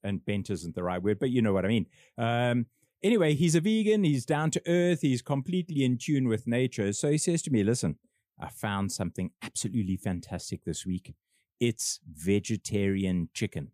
and bent isn't the right word, but you know what I mean. Um, anyway, he's a vegan, he's down to earth, he's completely in tune with nature. So he says to me, "Listen, I found something absolutely fantastic this week. It's vegetarian chicken.